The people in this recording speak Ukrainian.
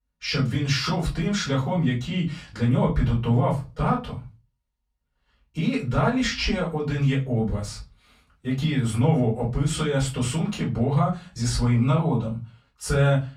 щоб він йшов тим шляхом, який для нього підготував тато. І далі ще один є образ, який знову описує стосунки Бога зі своїм народом це